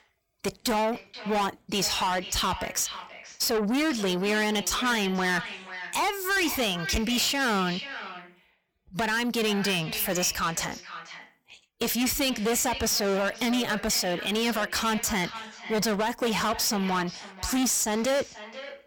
that don't want these hard topics. So weirdly, we are in a time where everything can be shown, but I'm getting dinged for this content. If you think this episode or any episode, any of our content will directly help someone, please send it.